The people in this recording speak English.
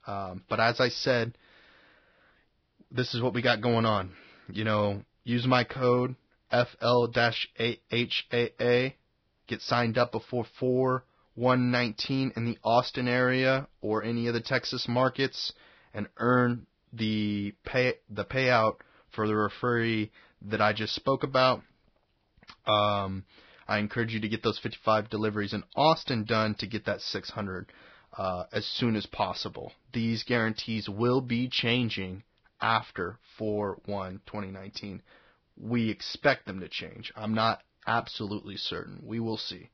but as I said, this is what we got going on. You know, use my code fl-a-h-a-a get signed up before 4 in the austin area or any of the texas markets and earn the pay the payout for the referee that i just spoke about um, i encourage you to get those 55 deliveries in austin done to get that 600 uh, as soon as possible these guarantees will be changing after 4-1-2019 we expect them to change i'm not absolutely certain we will see